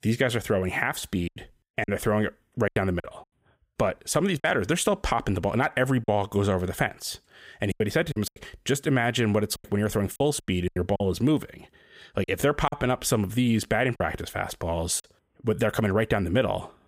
"These guys are throwing half speed." And they're throwing it right down the middle, but some of these batters they're still popping the ball. Not every ball goes over the fence. And he's, what he said to him is like, just imagine what it's like when you're throwing full speed and your ball is moving. Like if they're popping up some of these batting practice fastballs, but they're coming right down the middle.